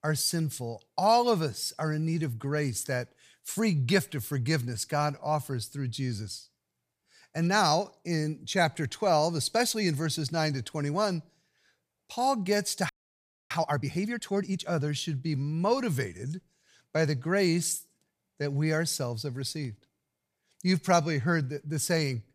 are sinful. All of us are in need of grace, that free gift of forgiveness God offers through Jesus. And now, in chapter 12, especially in verses 9 to 21, Paul gets to how our behavior toward each other should be motivated by the grace that we ourselves have received. You've probably heard the saying,